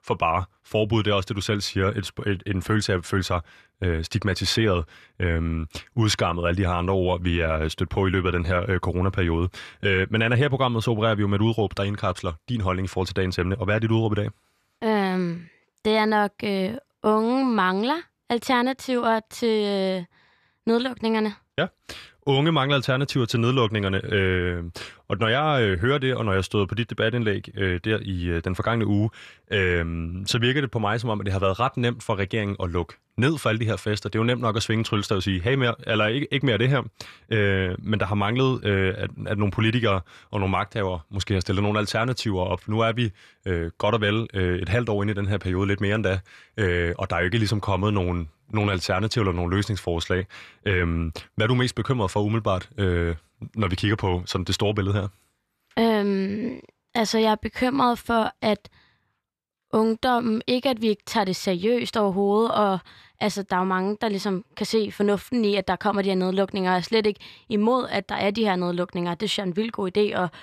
for bare. Forbud, det også det, du selv siger. Et, et, et, en følelse af at føle sig øh, stigmatiseret, øh, udskammet alle de her andre ord, vi er stødt på i løbet af den her øh, coronaperiode. Øh, men Anna, her i programmet, så opererer vi jo med et udråb, der indkapsler din holdning i forhold til dagens emne. Og hvad er dit udråb i dag? Øhm, det er nok, øh, unge mangler alternativer til øh, nedlukningerne. Ja. Unge mangler alternativer til nedlukningerne, øh, og når jeg øh, hører det, og når jeg stod på dit debatindlæg øh, der i øh, den forgangne uge, øh, så virker det på mig som om, at det har været ret nemt for regeringen at lukke ned for alle de her fester. Det er jo nemt nok at svinge tryllestav og sige, hey, mere, eller, Ik, ikke mere det her. Øh, men der har manglet, øh, at, at nogle politikere og nogle magthavere måske har stillet nogle alternativer op. Nu er vi øh, godt og vel et halvt år inde i den her periode, lidt mere end da, øh, og der er jo ikke ligesom kommet nogen nogle alternativer eller nogle løsningsforslag. Øhm, hvad er du mest bekymret for umiddelbart, øh, når vi kigger på sådan det store billede her? Øhm, altså, jeg er bekymret for, at ungdommen, ikke at vi ikke tager det seriøst overhovedet, og altså, der er jo mange, der ligesom kan se fornuften i, at der kommer de her nedlukninger. Jeg er slet ikke imod, at der er de her nedlukninger. Det synes jeg er en vild god idé, og,